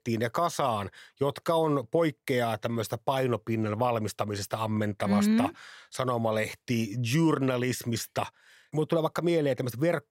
ja kasaan, jotka on poikkeaa tämmöistä painopinnan valmistamisesta, ammentavasta mm-hmm. sanomalehti journalismista. Mulle tulee vaikka mieleen tämmöiset